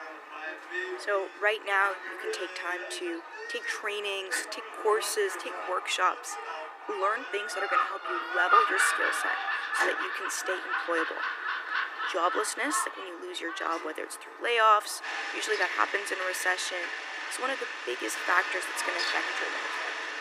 So, right now, you can take time to take trainings, take courses, take workshops, learn things that are going to help you level your skill set so that you can stay employable. Joblessness, like when you lose your job, whether it's through layoffs, usually that happens in a recession, is one of the biggest factors that's going to affect your wealth.